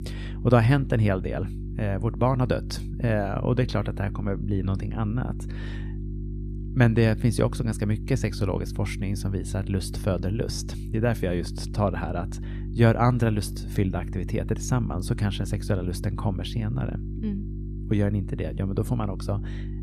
Och det har hänt en hel del. Eh, vårt barn har dött, eh, och det är klart att det här kommer bli någonting annat. Men det finns ju också ganska mycket sexologisk forskning som visar att lust föder lust. Det är därför jag just tar det här att, gör andra lustfyllda aktiviteter tillsammans, så kanske den sexuella lusten kommer senare. Mm. Och gör ni inte det, ja, men då får man också